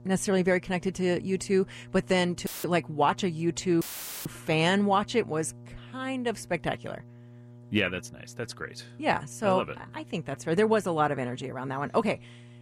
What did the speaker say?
necessarily very connected to U2. But then to like watch a YouTube fan watch it was kind of spectacular. Yeah, that's nice. That's great. Yeah. So I, love it. I think that's fair. There was a lot of energy around that one. Okay.